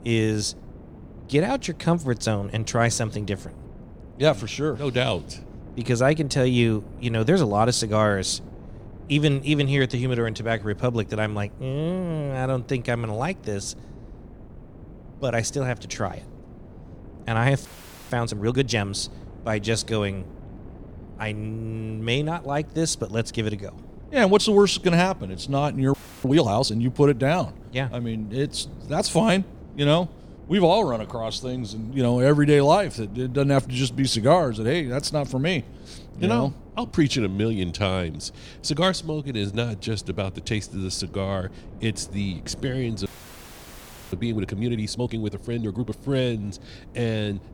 is get out your comfort zone and try something different. Yeah, for sure. No doubt. Because I can tell you, you know, there's a lot of cigars, even even here at the Humidor and Tobacco Republic, that I'm like, mm, I don't think I'm going to like this, but I still have to try it. And I have found some real good gems by just going, I may not like this, but let's give it a go. Yeah, and what's the worst that's going to happen? It's not in your wheelhouse, and you put it down. Yeah, I mean, it's that's fine, you know. We've all run across things in you know everyday life that it doesn't have to just be cigars. That hey, that's not for me. You and know, I'll, I'll preach it a million times. Cigar smoking is not just about the taste of the cigar; it's the experience of being with a community, smoking with a friend or a group of friends, and